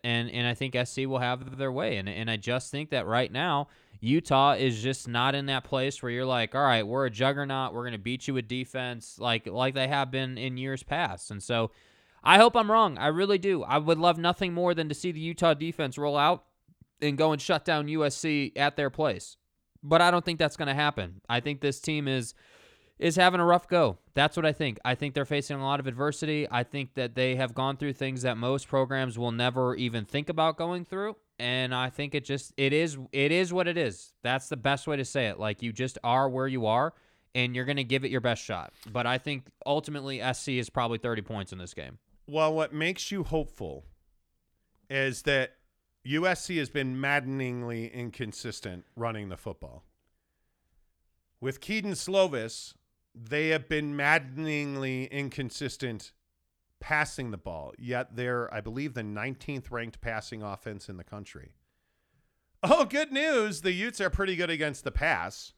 and, and I think SC will have their way. And, and I just think that right now, Utah is just not in that place where you're like, All right, we're a juggernaut, we're gonna beat you with defense, like like they have been in years past. And so I hope I'm wrong. I really do. I would love nothing more than to see the Utah defense roll out and go and shut down usc at their place but i don't think that's going to happen i think this team is is having a rough go that's what i think i think they're facing a lot of adversity i think that they have gone through things that most programs will never even think about going through and i think it just it is it is what it is that's the best way to say it like you just are where you are and you're going to give it your best shot but i think ultimately sc is probably 30 points in this game well what makes you hopeful is that USC has been maddeningly inconsistent running the football. With Keaton Slovis, they have been maddeningly inconsistent passing the ball. Yet they're, I believe, the nineteenth ranked passing offense in the country. Oh, good news, the Utes are pretty good against the pass.